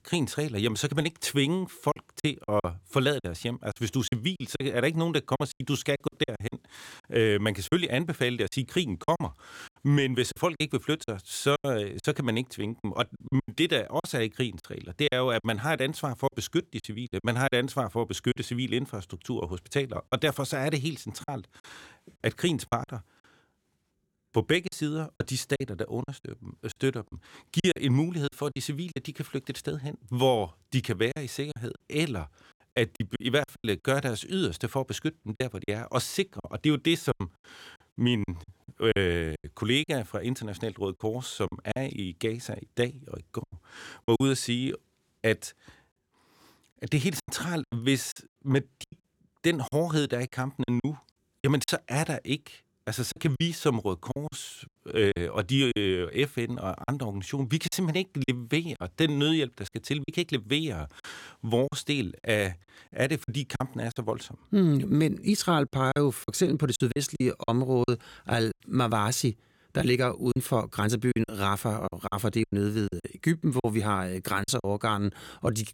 krigens regler, jamen, så kan man ikke tvinge folk til at forlade deres hjem. Altså, hvis du er civil, så er der ikke nogen, der kommer og siger, du skal gå derhen. Øh, man kan selvfølgelig anbefale det og sige, at krigen kommer, men hvis folk ikke vil flytte sig, så, så kan man ikke tvinge dem. Og, men det, der også er i krigens regler, det er jo, at man har et ansvar for at beskytte de civile. Man har et ansvar for at beskytte civil infrastruktur og hospitaler, og derfor så er det helt centralt at krigens parter på begge sider og de stater, der understøtter dem, dem, giver en mulighed for, at de civile de kan flygte et sted hen, hvor de kan være i sikkerhed, eller at de i hvert fald gør deres yderste for at beskytte dem der, hvor de er, og sikre, og det er jo det, som min øh, kollega fra Internationalt Røde Kors, som er i Gaza i dag og i går, må ud og sige, at, at det er helt centralt, at hvis med de, den hårdhed, der er i kampene nu, jamen så er der ikke, altså så kan vi som Røde Kors øh, og de øh, FN og andre organisationer, vi kan simpelthen ikke levere den nødhjælp, der skal til. Vi kan ikke levere vores del af, af det, fordi kampen er så voldsom. Hmm, Men Israel peger jo fx på det sydvestlige område al-Mawazi, der ligger uden for grænsebyen Rafah, og Rafah det er jo nede ved Ægypten, hvor vi har grænseovergangen. og de